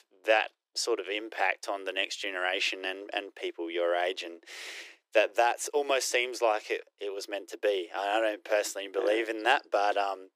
that sort of impact on the next generation and and people your age and. That that's almost seems like it, it was meant to be. I don't personally believe yeah. in that, but um